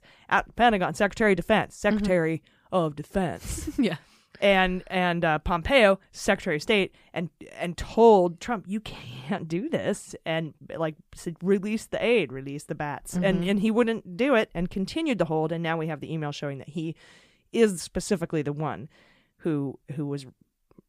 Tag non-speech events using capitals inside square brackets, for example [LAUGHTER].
at the Pentagon secretary of defense, secretary mm-hmm. of defense. [LAUGHS] yeah and and uh, pompeo secretary of state and and told trump you can't do this and like said release the aid release the bats mm-hmm. and and he wouldn't do it and continued the hold and now we have the email showing that he is specifically the one who who was